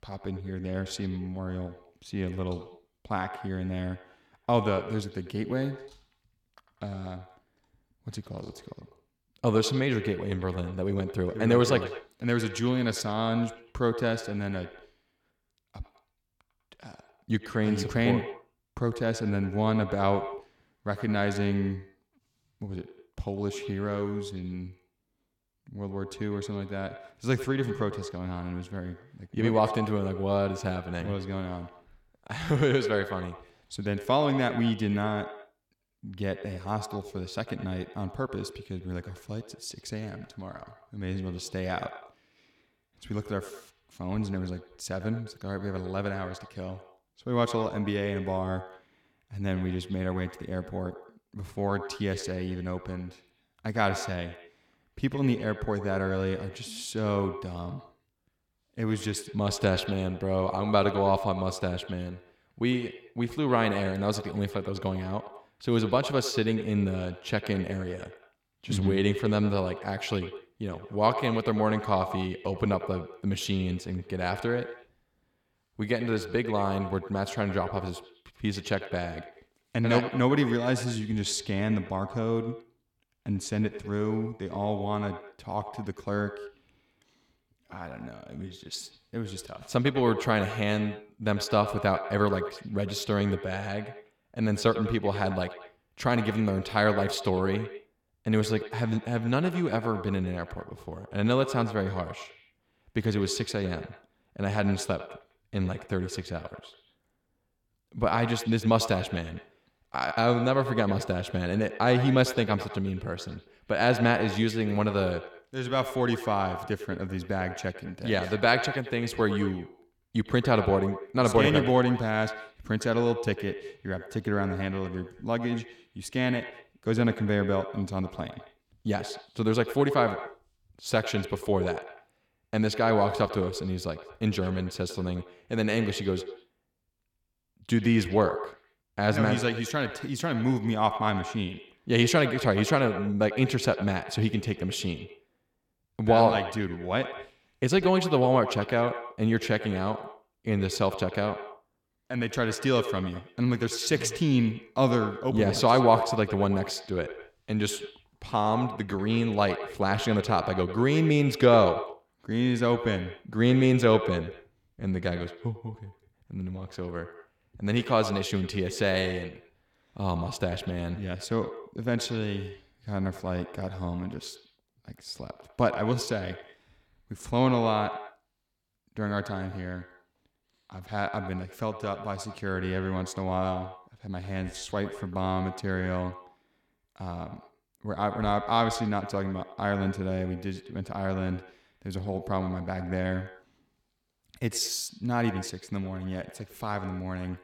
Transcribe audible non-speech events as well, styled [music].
popping here and there see a memorial see a little plaque here and there oh the there's like the gateway uh what's it called what's it called oh there's some major gateway in berlin that we went through and right there was girls. like and there was a julian assange protest and then a Ukraine's Ukraine, and Ukraine protests, and then one about recognizing what was it, Polish heroes in World War II or something like that. There's like three different protests going on, and it was very. Like, you yeah, we we walked into it, like, what is happening? What is going on? [laughs] it was very funny. So then, following that, we did not get a hostel for the second night on purpose because we were like, our flight's at 6 a.m. tomorrow. We may as well just stay out. So we looked at our f- phones, and it was like seven. It's like, all right, we have 11 hours to kill so we watched a little nba in a bar and then we just made our way to the airport before tsa even opened i gotta say people in the airport that early are just so dumb it was just mustache man bro i'm about to go off on mustache man we, we flew ryanair and that was like the only flight that was going out so it was a bunch of us sitting in the check-in area just mm-hmm. waiting for them to like actually you know walk in with their morning coffee open up the, the machines and get after it We get into this big line where Matt's trying to drop off his piece of checked bag, and And nobody realizes you can just scan the barcode and send it through. They all want to talk to the clerk. I don't know. It was just, it was just tough. Some people were trying to hand them stuff without ever like registering the bag, and then certain people had like trying to give them their entire life story, and it was like, have Have none of you ever been in an airport before? And I know that sounds very harsh, because it was six a.m. and I hadn't slept in like 36 hours. But I just this mustache man. I, I will never forget mustache man. And it, I he must think I'm such a mean person. But as Matt is using one of the There's about 45 different of these bag checking in Yeah, the bag check in things where you you print out a boarding not scan a boarding your pack. boarding pass, it prints out a little ticket. You wrap the ticket around the handle of your luggage, you scan it, it, goes on a conveyor belt and it's on the plane. Yes. So there's like 45 sections before that and this guy walks up to us and he's like in german says something and then in english he goes do these work as no, matt, he's like he's trying to t- he's trying to move me off my machine yeah he's trying to get sorry he's trying to like intercept matt so he can take the machine while and I'm like dude what it's like going to the walmart checkout and you're checking out in the self-checkout and they try to steal it from you and i'm like there's 16 other open yeah ones. so i walked to like the one next to it and just palmed the green light flashing on the top i go green means go Green is open. Green means open, and the guy goes, "Oh, okay," and then he walks over, and then he caused an issue in TSA. And oh, mustache man. Yeah. So eventually we got on our flight, got home, and just like slept. But I will say, we've flown a lot during our time here. I've had I've been like felt up by security every once in a while. I've had my hands swiped for bomb material. Um, we're we're not obviously not talking about Ireland today. We did went to Ireland. There's a whole problem with my bag there. It's not even six in the morning yet. It's like five in the morning,